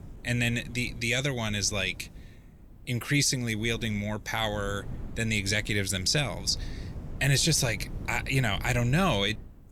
and then the the other one is like increasingly wielding more power than the executives themselves and it's just like I, you know I don't know it,